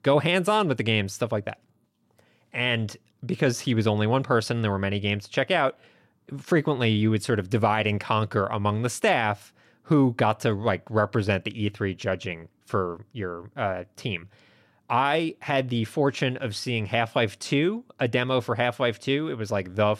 go hands-on with the games stuff like that and because he was only one person there were many games to check out Frequently, you would sort of divide and conquer among the staff who got to like represent the E3 judging for your uh, team. I had the fortune of seeing Half Life 2, a demo for Half Life 2. It was like the